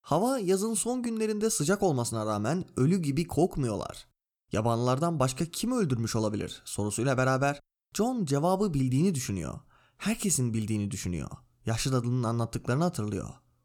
Hava yazın son günlerinde sıcak olmasına rağmen ölü gibi kokmuyorlar. Yabanlardan başka kim öldürmüş olabilir sorusuyla beraber John cevabı bildiğini düşünüyor. Herkesin bildiğini düşünüyor. Yaşlı dadının anlattıklarını hatırlıyor.